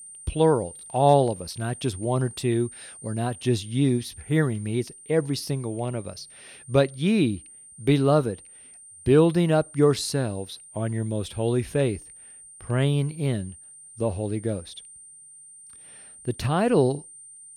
plural, all of us, not just one or two, or not just you hearing me. It's every single one of us. But ye, beloved." Building Up Yourselves on Your Most Holy Faith, Praying in the Holy Ghost. The title